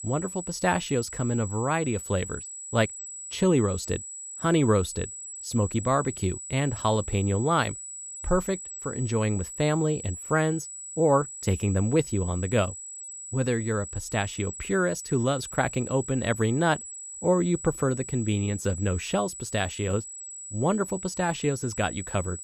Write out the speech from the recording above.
Wonderful pistachios come in a variety of flavors. Like chili roasted, honey roasted, smoky barbecue, and jalapeno lime, perfect for enjoying with family and friends or taking them with you on the go. Whether you're a pistachio purist who loves cracking open every nut or you prefer the convenience of no shells pistachios, Wonderful Pistachios has got you covered.